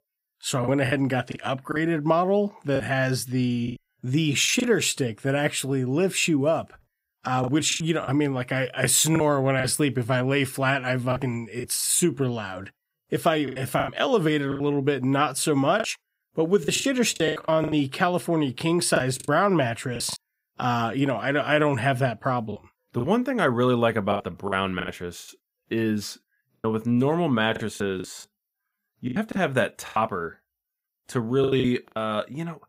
So I went ahead and got the upgraded model that has the the shitter stick that actually lifts you up. Uh, which you know, I mean, like I I snore when I sleep. If I lay flat, I fucking it's super loud. If I if I'm elevated a little bit, not so much. But with the shitter stick on the California King size brown mattress, uh, you know, I don't have that problem. The one thing I really like about the brown mattress is, you know, with normal mattresses, you have to have that topper to really, uh, you know,